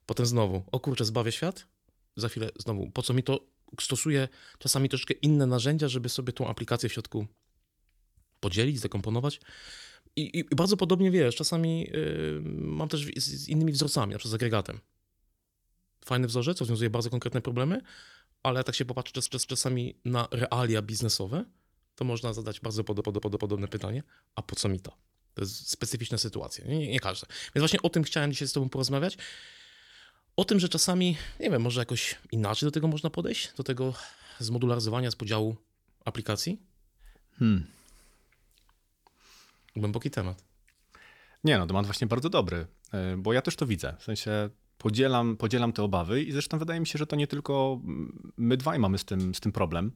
Potem znowu o kurczę zbawię świat, za chwilę znowu. Po co mi to? Stosuje czasami troszkę inne narzędzia, żeby sobie tą aplikację w środku podzielić, zakomponować. I, I bardzo podobnie wiesz, czasami yy, mam też z innymi wzorcami, na przykład z agregatem. Fajne wzorze, co związuje bardzo konkretne problemy, ale tak się popatrzy czasami na realia biznesowe, to można zadać bardzo podobne pytanie: a po co mi to? To jest specyficzne sytuacje, nie, nie, nie każde. Więc właśnie o tym chciałem dzisiaj z Tobą porozmawiać. O tym, że czasami, nie wiem, może jakoś inaczej do tego można podejść, do tego zmodularowania z podziału aplikacji. Hmm. Głęboki temat. Nie, no temat właśnie bardzo dobry. Bo ja też to widzę. W sensie podzielam, podzielam te obawy i zresztą wydaje mi się, że to nie tylko my dwaj mamy z tym, z tym problem.